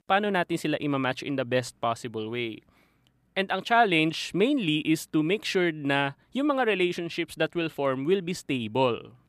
Paano natin sila imamatch in the best possible way? And ang challenge mainly is to make sure na yung mga relationships that will form will be stable.